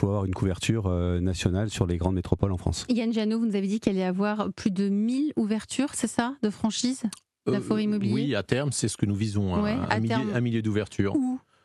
avoir une couverture euh, nationale sur les grandes métropoles en France. Yann Janot, vous nous avez dit qu'il allait avoir plus de 1000 ouvertures, c'est ça, de franchises euh, la oui à terme c'est ce que nous visons ouais, un, à millier, terme. un millier d'ouvertures Où